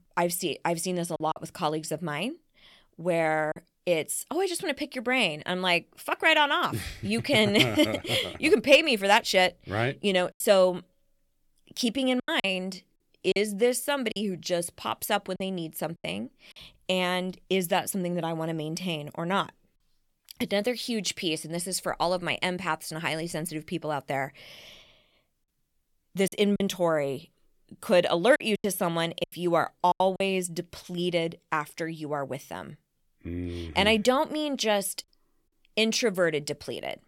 I've seen I've seen this a lot with colleagues of mine where it's, oh, I just wanna pick your brain. I'm like, fuck right on off. You can you can pay me for that shit. Right. You know, so keeping in mind, is this somebody who just pops up when they need something? And is that something that I want to maintain or not? Another huge piece, and this is for all of my empaths and highly sensitive people out there this inventory could alert you to someone if you are always depleted after you are with them. Mm-hmm. And I don't mean just introverted depleted,